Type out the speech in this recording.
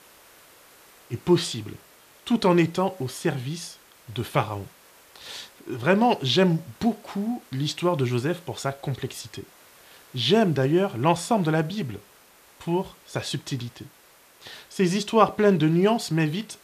est possible, tout en étant au service de Pharaon. Vraiment, j'aime beaucoup l'histoire de Joseph pour sa complexité. J'aime d'ailleurs l'ensemble de la Bible pour sa subtilité. Ces histoires pleines de nuances m'invitent